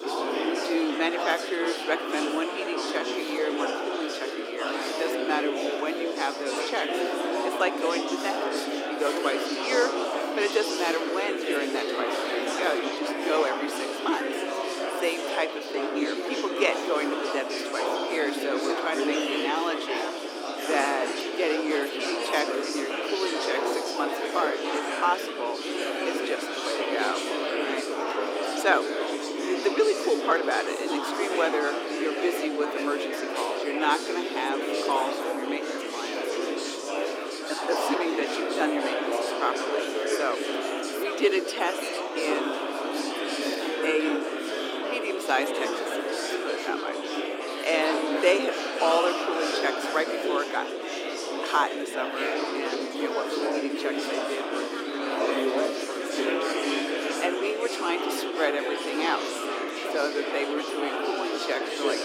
we do manufacturers recommend one heating check a year and one cooling check a year. It doesn't matter when you have those checks. It's like going to the dentist. You go twice a year, but it doesn't matter when during that twice a year you go. You just go every six months. Same type of thing here. People get going to the dentist twice a year. So we're trying to make the analogy that getting your heating check and your cooling check six months apart, if possible, is just the way to go. All right. So the, the really cool part about it in extreme weather, you're busy with emergency calls. You're not going to have calls from your maintenance clients, assuming that you've done your maintenance properly. So we did a test in a medium-sized Texas city, let's put it that way. And they had all their cooling checks right before it got hot in the summer and, you know, what little heating checks they did were, were done, you know, towards the winter. And we were trying to spread everything out so that they were doing cooling checks for,